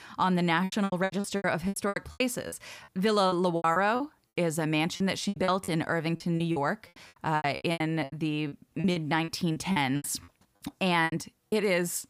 on the National Register of Historic Places. Villa Loaro is a mansion that she built in Irvington, New York, uh, in the mid 1910s. And it is